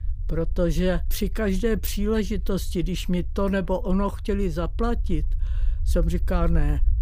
protože při každé příležitosti, když mi to nebo ono chtěli zaplatit, jsem říkala, ne,